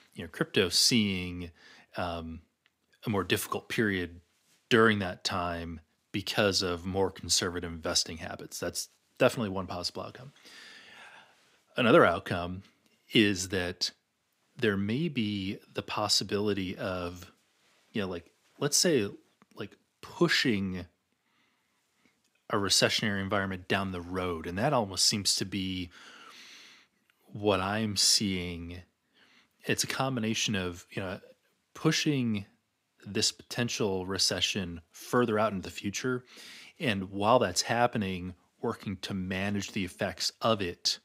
you know crypto seeing um, a more difficult period during that time because of more conservative investing habits that's definitely one possible outcome another outcome is that there may be the possibility of you know like let's say pushing a recessionary environment down the road and that almost seems to be what i'm seeing it's a combination of you know pushing this potential recession further out into the future and while that's happening working to manage the effects of it